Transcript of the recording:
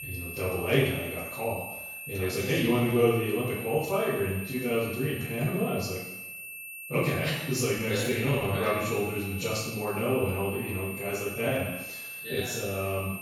you know double a that i got a call and oh, it was like hey you want to go to the olympic qualifier in 2003 in panama i was like okay it's like next thing you know i'm right. rubbing shoulders with justin Morneau and all the you know guys like that and yeah. it's um